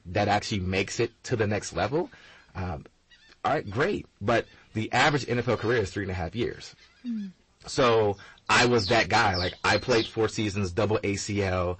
that actually makes it to the next level, um, all right, great. But the average NFL career is three and a half years. Mm. So I was that guy. Like, I played four seasons, double ACL,